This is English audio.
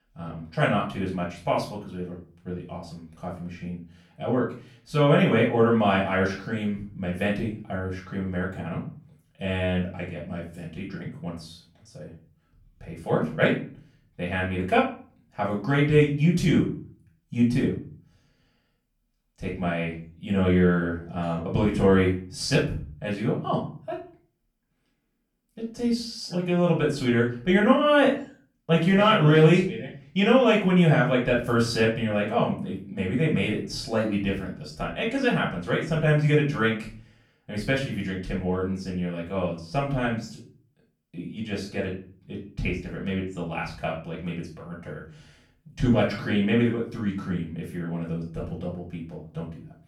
Um, try not to as much as possible because we have a really awesome coffee machine at work. So anyway, order my Irish cream, my venti Irish cream americano, and I get my venti drink once, once I pay for it. Right? They hand me the cup. Have a great day, you too, you too. Take my, you know, your um, obligatory sip as you go. Oh, that, it tastes like a little bit sweeter, but you're not like you're not like really you know like when you have like that first sip and you're like oh maybe they made it slightly different this time because it happens right sometimes you get a drink i mean especially if you drink tim hortons and you're like oh sometimes you just get a it tastes different maybe it's the last cup like maybe it's burnt or too much cream maybe they put three cream if you're one of those double double people don't do that